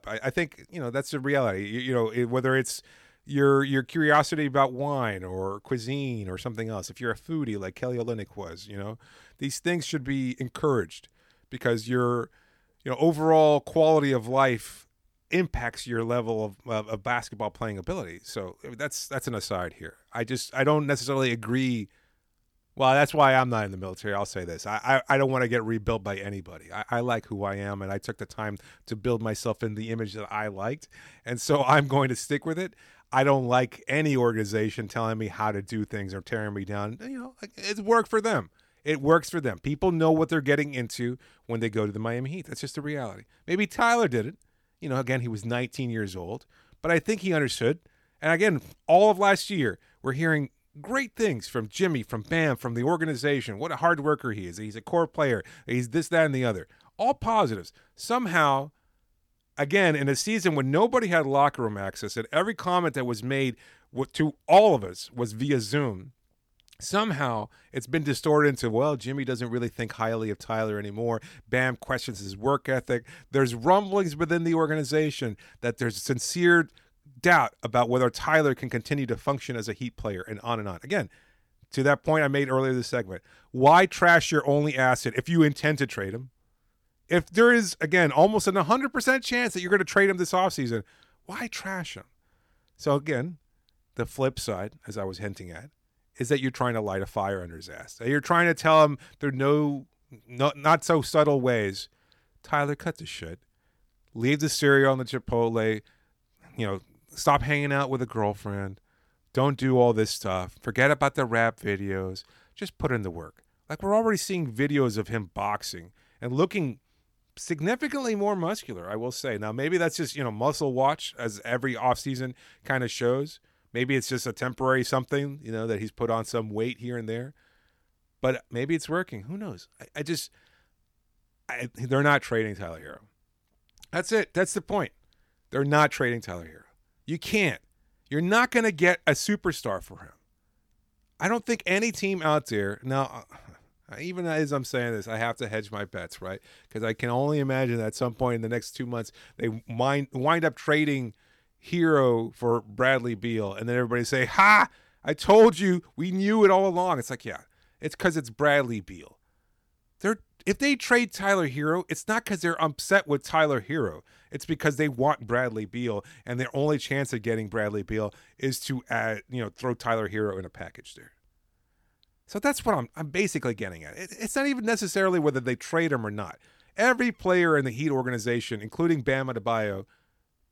I, I think you know that's the reality you, you know it, whether it's your your curiosity about wine or cuisine or something else if you're a foodie like kelly olinick was you know these things should be encouraged because your you know overall quality of life impacts your level of of, of basketball playing ability so that's that's an aside here i just i don't necessarily agree well that's why i'm not in the military i'll say this i, I don't want to get rebuilt by anybody I, I like who i am and i took the time to build myself in the image that i liked and so i'm going to stick with it i don't like any organization telling me how to do things or tearing me down you know it's worked for them it works for them people know what they're getting into when they go to the miami heat that's just the reality maybe tyler did it you know again he was 19 years old but i think he understood and again all of last year we're hearing Great things from Jimmy, from Bam, from the organization. What a hard worker he is. He's a core player. He's this, that, and the other. All positives. Somehow, again, in a season when nobody had locker room access and every comment that was made to all of us was via Zoom, somehow it's been distorted into, well, Jimmy doesn't really think highly of Tyler anymore. Bam questions his work ethic. There's rumblings within the organization that there's sincere. Doubt about whether Tyler can continue to function as a heat player and on and on. Again, to that point I made earlier in the segment, why trash your only asset if you intend to trade him? If there is, again, almost an 100% chance that you're going to trade him this offseason, why trash him? So, again, the flip side, as I was hinting at, is that you're trying to light a fire under his ass. So you're trying to tell him, there are no, no not so subtle ways, Tyler, cut the shit, leave the cereal on the Chipotle, you know. Stop hanging out with a girlfriend. Don't do all this stuff. Forget about the rap videos. Just put in the work. Like, we're already seeing videos of him boxing and looking significantly more muscular, I will say. Now, maybe that's just, you know, muscle watch, as every offseason kind of shows. Maybe it's just a temporary something, you know, that he's put on some weight here and there. But maybe it's working. Who knows? I, I just, I, they're not trading Tyler Hero. That's it. That's the point. They're not trading Tyler Hero. You can't. You're not going to get a superstar for him. I don't think any team out there. Now, even as I'm saying this, I have to hedge my bets, right? Cuz I can only imagine that at some point in the next 2 months they wind, wind up trading Hero for Bradley Beal and then everybody say, "Ha, I told you. We knew it all along." It's like, yeah. It's cuz it's Bradley Beal. If they trade Tyler Hero, it's not because they're upset with Tyler Hero. It's because they want Bradley Beal, and their only chance of getting Bradley Beal is to add, you know, throw Tyler Hero in a package there. So that's what I'm, I'm basically getting at. It's not even necessarily whether they trade him or not. Every player in the Heat organization, including Bam Adebayo,